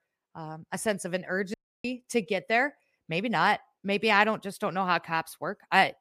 um a sense of an urgency to get there maybe not maybe i don't just don't know how cops work I,